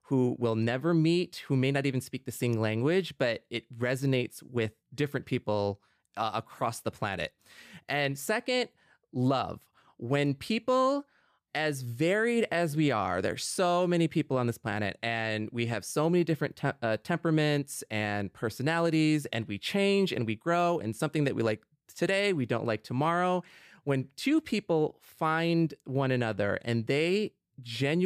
who will never meet who may not even speak the same language but it resonates with different people uh, across the planet and second love when people as varied as we are there's so many people on this planet and we have so many different te- uh, temperaments and personalities and we change and we grow and something that we like today we don't like tomorrow when two people find one another and they